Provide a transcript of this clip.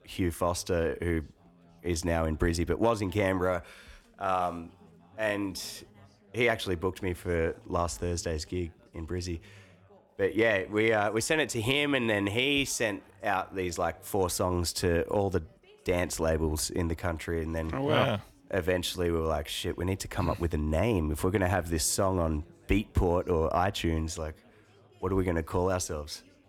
Hugh Foster, who is now in Brizzy but was in Canberra. Um, and he actually booked me for last Thursday's gig in Brizzy. But yeah, we uh, we sent it to him, and then he sent out these like four songs to all the dance labels in the country, and then oh, well, yeah. eventually we were like, shit, we need to come up with a name if we're going to have this song on Beatport or iTunes. Like, what are we going to call ourselves?